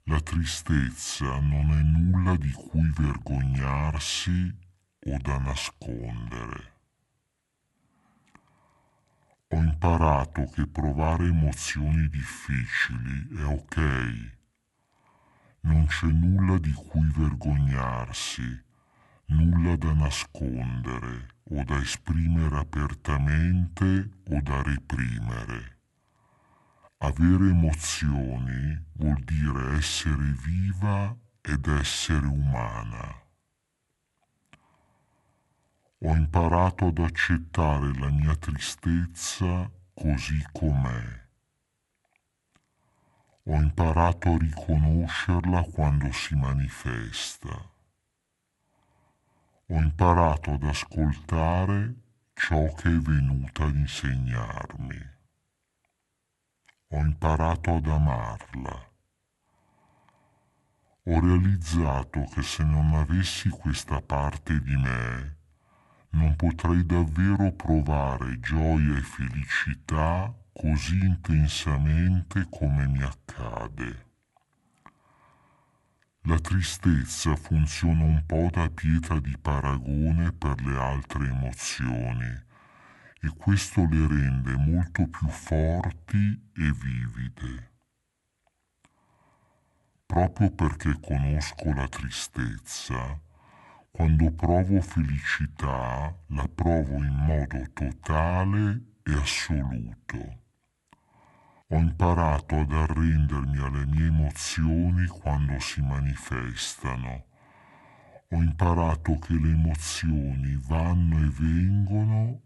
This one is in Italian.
La tristezza non è nulla di cui vergognarsi o da nascondere. Ho imparato che provare emozioni difficili è ok. Non c'è nulla di cui vergognarsi, nulla da nascondere o da esprimere apertamente o da reprimere. Avere emozioni vuol dire essere viva ed essere umana. Ho imparato ad accettare la mia tristezza così com'è. Ho imparato a riconoscerla quando si manifesta. Ho imparato ad ascoltare ciò che è venuta ad insegnarmi. Ho imparato ad amarla. Ho realizzato che se non avessi questa parte di me non potrei davvero provare gioia e felicità così intensamente come mi accade. La tristezza funziona un po' da pietra di paragone per le altre emozioni e questo le rende molto più forti e vivide. Proprio perché conosco la tristezza, quando provo felicità la provo in modo totale e assoluto. Ho imparato ad arrendermi alle mie emozioni quando si manifestano. Ho imparato che le emozioni vanno e vengono